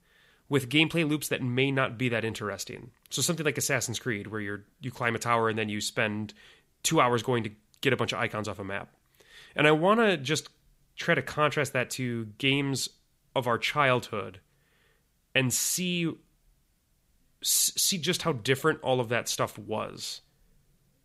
with gameplay loops that may not be that interesting so something like Assassin's Creed where you're you climb a tower and then you spend two hours going to get a bunch of icons off a map and I want to just Try to contrast that to games of our childhood, and see see just how different all of that stuff was,